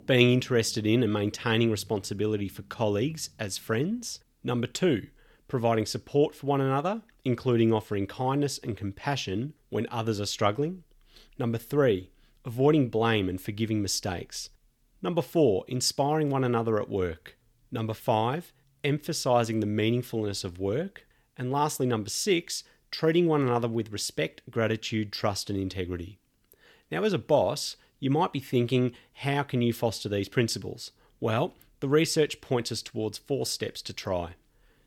being interested in and maintaining responsibility for colleagues as friends. Number 2, providing support for one another, including offering kindness and compassion when others are struggling. Number 3, avoiding blame and forgiving mistakes. Number 4, inspiring one another at work. Number 5, Emphasising the meaningfulness of work, and lastly, number six, treating one another with respect, gratitude, trust, and integrity. Now, as a boss, you might be thinking, how can you foster these principles? Well, the research points us towards four steps to try.